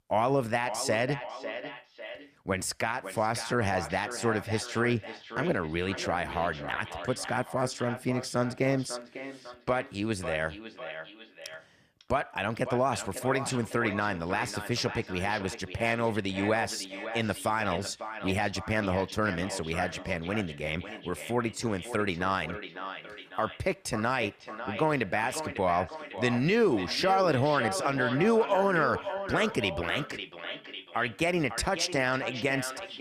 all of that said, when Scott Foster has that sort of history, I'm going to really try hard not to put Scott Foster on Phoenix Suns games, but he was there. But I don't get the loss. We're 42 and 39. The last official pick we had was Japan over the U.S. in the finals. We had Japan the whole tournament, so we had Japan winning the game. We're 42 and 39. Our pick tonight, we're going to basketball. The new Charlotte Hornets, under new owner Blankety Blank, are getting a touchdown against